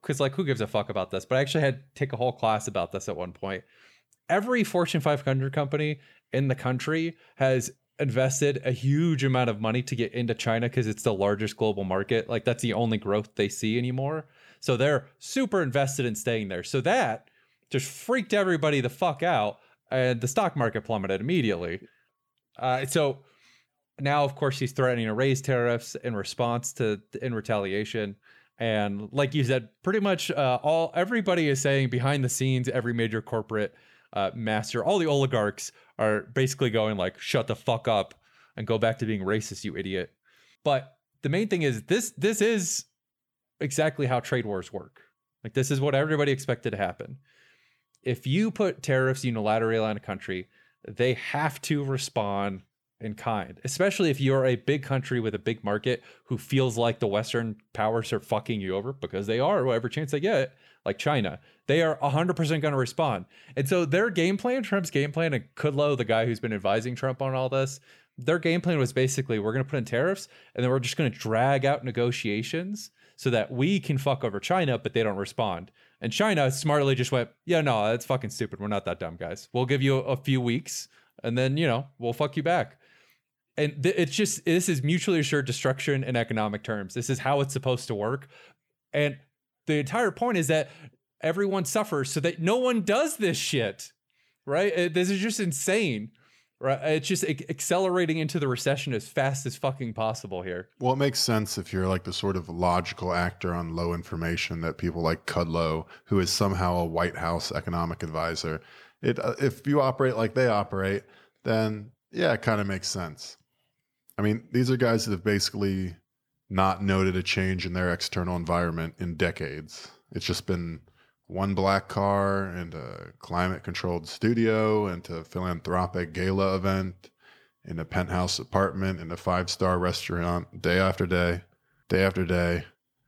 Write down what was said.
uh, well, like who gives a fuck about this? But I actually had to take a whole class about this at one point. Every Fortune 500 company in the country has invested a huge amount of money to get into China because it's the largest global market. Like that's the only growth they see anymore. So they're super invested in staying there. So that just freaked everybody the fuck out and the stock market plummeted immediately uh, so now of course he's threatening to raise tariffs in response to in retaliation and like you said pretty much uh, all everybody is saying behind the scenes every major corporate uh, master all the oligarchs are basically going like shut the fuck up and go back to being racist you idiot but the main thing is this this is exactly how trade wars work like this is what everybody expected to happen if you put tariffs unilaterally on a country, they have to respond in kind, especially if you're a big country with a big market who feels like the Western powers are fucking you over because they are, whatever chance they get, like China, they are 100% gonna respond. And so their game plan, Trump's game plan, and Kudlow, the guy who's been advising Trump on all this, their game plan was basically we're gonna put in tariffs and then we're just gonna drag out negotiations so that we can fuck over China, but they don't respond. And China smartly just went, Yeah, no, that's fucking stupid. We're not that dumb, guys. We'll give you a few weeks and then, you know, we'll fuck you back. And th- it's just, this is mutually assured destruction in economic terms. This is how it's supposed to work. And the entire point is that everyone suffers so that no one does this shit, right? It, this is just insane. Right, It's just accelerating into the recession as fast as fucking possible here. Well, it makes sense if you're like the sort of logical actor on low information that people like Cudlow, who is somehow a White House economic advisor, it uh, if you operate like they operate, then, yeah, it kind of makes sense. I mean, these are guys that have basically not noted a change in their external environment in decades. It's just been, one black car and a climate controlled studio and a philanthropic gala event in a penthouse apartment in a five star restaurant day after day, day after day.